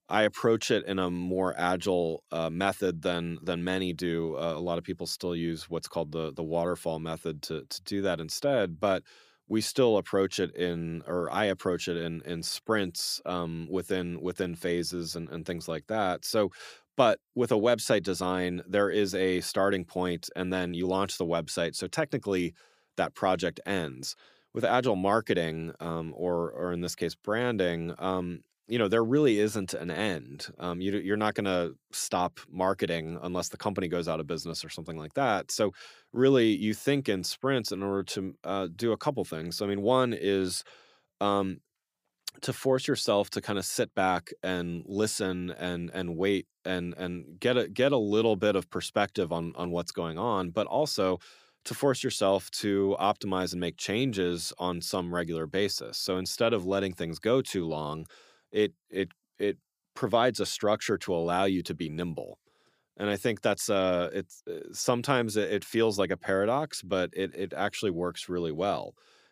I approach it in a more agile uh, method than than many do. Uh, a lot of people still use what's called the the waterfall method to, to do that instead. But we still approach it in, or I approach it in in sprints um, within within phases and, and things like that. So, but with a website design, there is a starting point, and then you launch the website. So technically, that project ends with agile marketing, um, or or in this case, branding. Um, you know there really isn't an end. Um, you, you're not going to stop marketing unless the company goes out of business or something like that. So, really, you think in sprints in order to uh, do a couple things. I mean, one is um, to force yourself to kind of sit back and listen and and wait and and get a, get a little bit of perspective on on what's going on, but also to force yourself to optimize and make changes on some regular basis. So instead of letting things go too long. It, it it provides a structure to allow you to be nimble, and I think that's a. Uh, it's sometimes it feels like a paradox, but it, it actually works really well,